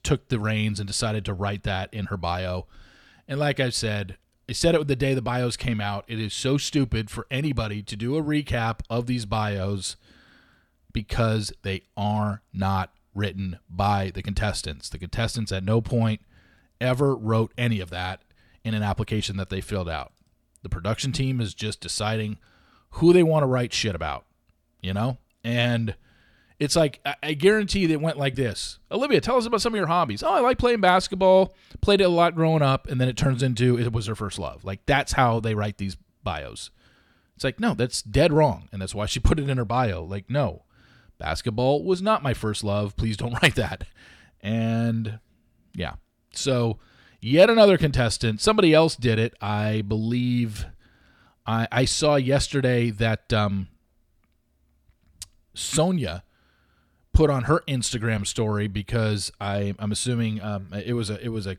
took the reins and decided to write that in her bio. And, like I said, I said it with the day the bios came out. It is so stupid for anybody to do a recap of these bios because they are not written by the contestants. The contestants at no point ever wrote any of that in an application that they filled out. The production team is just deciding who they want to write shit about, you know? And it's like, I guarantee they went like this. Olivia, tell us about some of your hobbies. Oh, I like playing basketball, played it a lot growing up, and then it turns into it was her first love. Like, that's how they write these bios. It's like, no, that's dead wrong. And that's why she put it in her bio. Like, no, basketball was not my first love. Please don't write that. And yeah. So. Yet another contestant. Somebody else did it, I believe. I, I saw yesterday that um, Sonia put on her Instagram story because I, I'm assuming um, it was a it was a